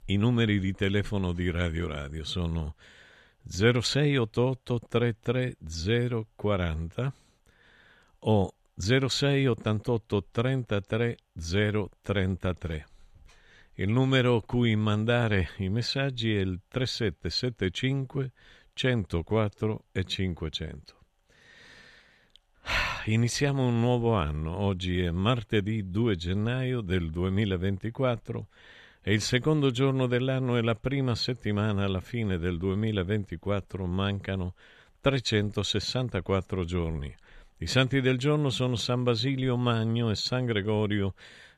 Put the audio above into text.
i numeri di telefono di Radio Radio, sono 068833040 o 06 88 33 033. Il numero cui mandare i messaggi è il 3775 104 e 500. Iniziamo un nuovo anno. Oggi è martedì 2 gennaio del 2024 e il secondo giorno dell'anno, e la prima settimana alla fine del 2024, mancano 364 giorni. I santi del giorno sono San Basilio Magno e San Gregorio